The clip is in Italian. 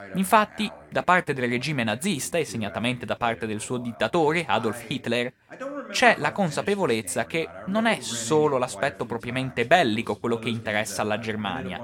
Infatti, da parte del regime nazista, e segnatamente da parte del suo dittatore Adolf Hitler, c'è la consapevolezza che non è solo l'aspetto propriamente bellico quello che interessa alla Germania.